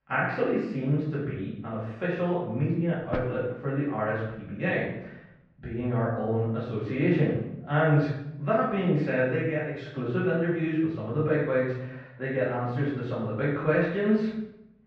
actually seems to be an official media outlet for the RSPBA being our own association. And that being said, they get exclusive interviews with some of the big wigs, they get answers to some of the big questions,